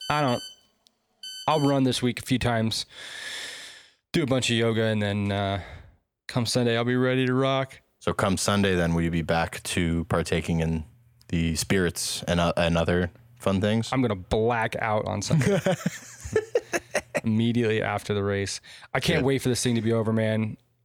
I don't I'll run this week a few times, do a bunch of yoga and then uh come sunday i'll be ready to rock so come sunday then will you be back to partaking in the spirits and, uh, and other fun things i'm going to black out on sunday immediately after the race i can't yeah. wait for this thing to be over man